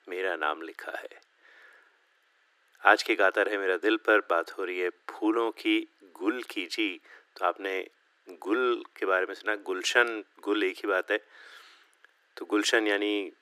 मेरा नाम लिखा है आज के गाता रहे मेरा दिल पर बात हो रही है फूलों की गुल की जी तो आपने गुल के बारे में सुना गुलशन गुल एक ही बात है तो गुलशन यानी